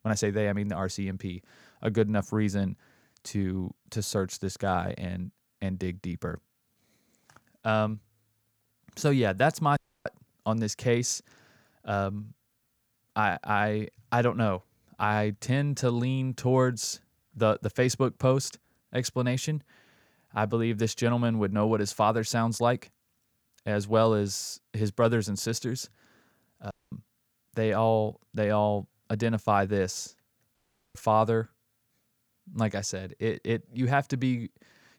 when i say they i mean the rcmp a good enough reason to to search this guy and and dig deeper um, so yeah that's my thought on this case um, I, I i don't know i tend to lean towards the the facebook post explanation i believe this gentleman would know what his father sounds like as well as his brothers and sisters. Um, they all they all identify this father. Like I said, it, it you have to